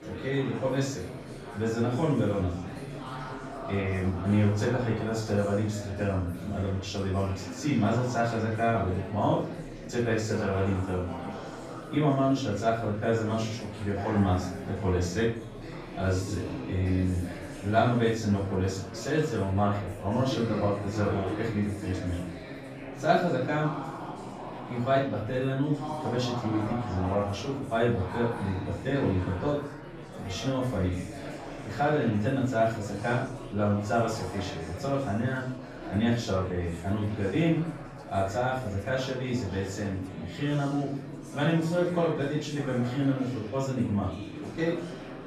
אוקיי, okay, לכל עסק וזה נכון ולא נכון. אמ, אני רוצה ככה להיכנס לרבדים קצת יותר עמוקים עד עכשיו דיברנו בסיסים, מה זה הצעה חזקה ודוגמאות? אני רוצה להיכנס לרבדים יותר עמוקים. אם אמרנו שהצעה חזקה זה משהו שהוא כביכול must לכל עסק אז אמ, לנו בעצם לא כל עסק עושה את זה או מה חתרונו של דבר כזה או איך בדיוק צריך להשתמש בזה. הצעה חזקה היא יכולה להתבטא לנו, מקווה שתהיו איתי, כי זה נורא חשוב, היא יכולה להתבטא או להתבטא בשני אופנים. אחד, אני נותן הצעה חזקה למוצר הסופי שלי. לצורך העניין, אני עכשיו בחנות בגדים, ההצעה החזקה שלי זה בעצם מחיר נמוך, ואני מוכר את כל הבגדים שלי במחיר נמוך, ופה זה נגמר, אוקיי?